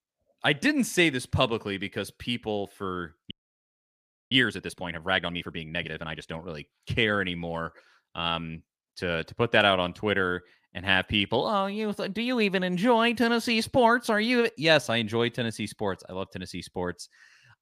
I didn't say this publicly because people, for years at this point, have ragged on me for being negative, and I just don't really care anymore um, to to put that out on Twitter and have people, oh, you do you even enjoy Tennessee sports? Are you? Yes, I enjoy Tennessee sports. I love Tennessee sports.